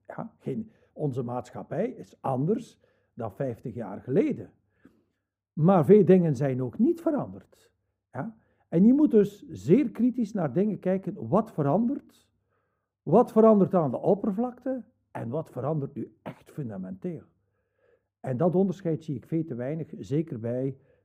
Ja, geen, onze maatschappij is anders dan vijftig jaar geleden. Maar veel dingen zijn ook niet veranderd. Ja? En je moet dus zeer kritisch naar dingen kijken, wat verandert. Wat verandert aan de oppervlakte en wat verandert nu echt fundamenteel? En dat onderscheid zie ik veel te weinig, zeker bij